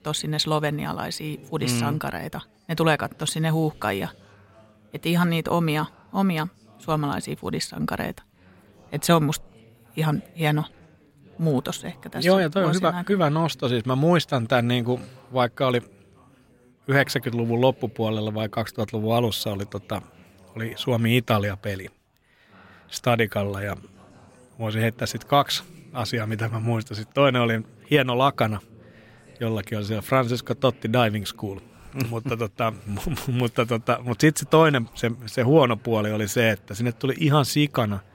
sinne slovenialaisia fudissankareita. Mm. Ne tulee katsoa sinne huuhkajia. Että ihan niitä omia, omia suomalaisia foodissankareita. Et se on musta ihan hieno muutos ehkä tässä. Joo, ja toi on hyvä, hyvä, nosto. Siis mä muistan tämän, niin vaikka oli 90-luvun loppupuolella vai 2000-luvun alussa oli, tota, oli Suomi-Italia-peli Stadikalla. Ja voisin heittää sitten kaksi asiaa, mitä mä muistan. toinen oli hieno lakana. Jollakin oli siellä Francisco Totti Diving School, mutta, sitten Mut se toinen, se, huono puoli oli se, että sinne tuli ihan sikana